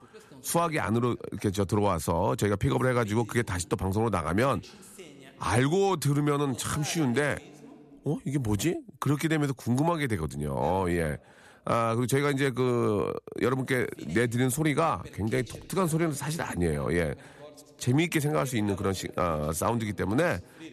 수학이 안으로 이렇게 저 들어와서 저희가 픽업을 해가지고 그게 다시 또 방송으로 나가면 알고 들으면 참 쉬운데, 어 이게 뭐지 그렇게 되면서 궁금하게 되거든요 어, 예아 그리고 저희가 이제 그 여러분께 내드는 소리가 굉장히 독특한 소리는 사실 아니에요 예 재미있게 생각할 수 있는 그런 식아 어, 사운드이기 때문에